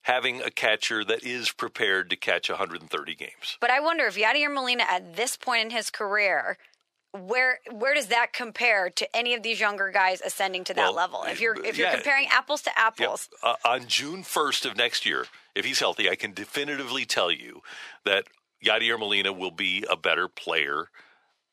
having a catcher that is prepared to catch 130 games. But I wonder if Yadier Molina at this point in his career where where does that compare to any of these younger guys ascending to that well, level if you're if you're yeah. comparing apples to apples yep. uh, on June 1st of next year if he's healthy i can definitively tell you that Yadier Molina will be a better player